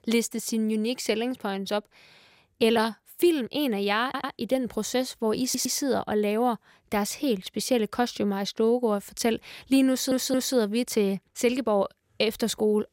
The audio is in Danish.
liste sine unique selling points op. Eller film en af jer i den proces, hvor I sidder og laver deres helt specielle kostumer i Stogo og fortæl. Lige nu sidder vi til Silkeborg Efterskole